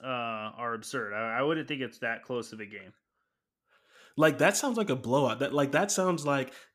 uh, are absurd. I, I wouldn't think it's that close of a game. Like that sounds like a blowout. That like that sounds like